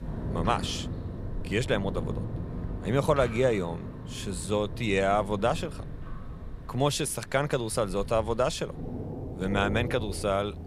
ממש, כי יש להם עוד עבודות, האם יכול להגיע יום שזאת תהיה העבודה שלך? כמו ששחקן כדורסל זאת העבודה שלו. ומאמן כדורסל,